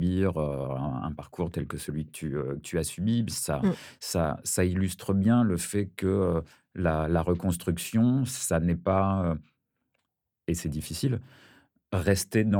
euh, un, un parcours tel que celui que tu, euh, que tu as subi. Ça, mmh. ça, ça illustre bien le fait que euh, la, la reconstruction, ça n'est pas. Euh, et c'est difficile rester